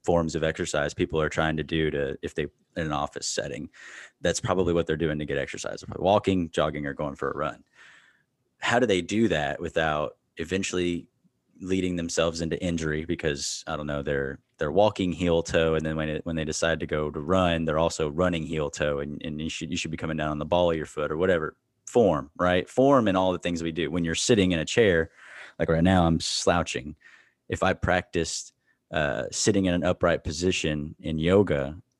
forms of exercise people are trying to do to if they in an office setting that's probably what they're doing to get exercise walking jogging or going for a run how do they do that without eventually leading themselves into injury because i don't know they're, they're walking heel-toe and then when, it, when they decide to go to run they're also running heel-toe and, and you, should, you should be coming down on the ball of your foot or whatever form right form and all the things we do when you're sitting in a chair like right now i'm slouching if i practiced uh, sitting in an upright position in yoga